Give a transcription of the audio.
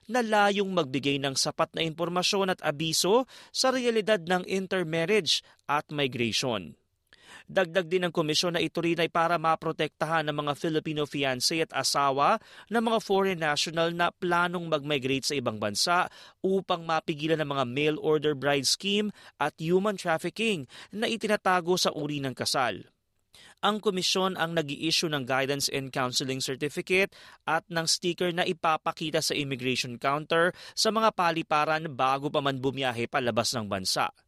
na layong magbigay ng sapat na impormasyon at abiso sa realidad ng intermarriage at migration. Dagdag din ng komisyon na ito rin ay para maprotektahan ng mga Filipino fiancé at asawa ng mga foreign national na planong mag-migrate sa ibang bansa upang mapigilan ng mga mail-order bride scheme at human trafficking na itinatago sa uri ng kasal. Ang komisyon ang nag issue ng Guidance and Counseling Certificate at ng sticker na ipapakita sa immigration counter sa mga paliparan bago pa man bumiyahe palabas ng bansa.